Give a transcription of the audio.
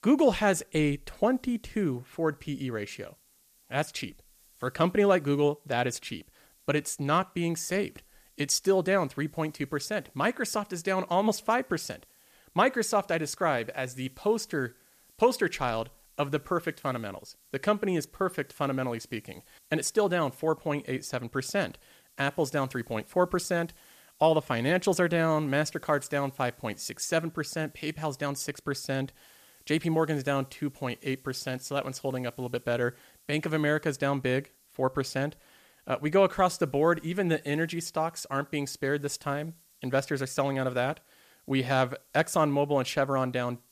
Google has a 22 Ford PE ratio. That's cheap. For a company like Google, that is cheap. But it's not being saved. It's still down 3.2%. Microsoft is down almost 5%. Microsoft, I describe as the poster poster child. Of the perfect fundamentals. The company is perfect, fundamentally speaking, and it's still down 4.87%. Apple's down 3.4%. All the financials are down. MasterCard's down 5.67%. PayPal's down 6%. JP Morgan's down 2.8%. So that one's holding up a little bit better. Bank of America's down big, 4%. Uh, We go across the board, even the energy stocks aren't being spared this time. Investors are selling out of that we have ExxonMobil and Chevron down